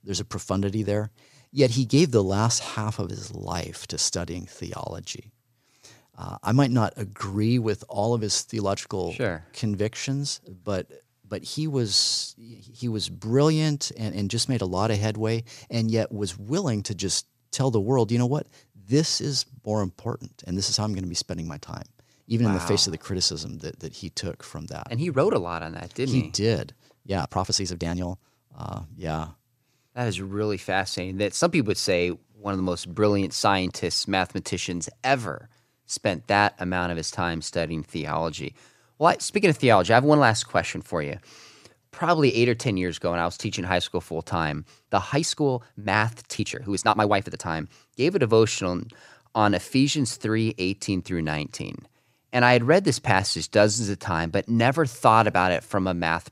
There's a profundity there. Yet, he gave the last half of his life to studying theology. Uh, I might not agree with all of his theological sure. convictions, but, but he was, he was brilliant and, and just made a lot of headway, and yet was willing to just tell the world, you know what? This is more important, and this is how I'm going to be spending my time, even wow. in the face of the criticism that, that he took from that. And he wrote a lot on that, didn't he? He did yeah prophecies of daniel uh, yeah that is really fascinating that some people would say one of the most brilliant scientists mathematicians ever spent that amount of his time studying theology well I, speaking of theology i have one last question for you probably eight or ten years ago when i was teaching high school full-time the high school math teacher who was not my wife at the time gave a devotional on ephesians 3 18 through 19 and i had read this passage dozens of times but never thought about it from a math